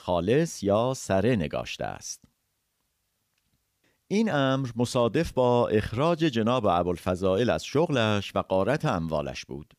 خالص یا سره نگاشته است این امر مصادف با اخراج جناب ابوالفضائل از شغلش و قارت اموالش بود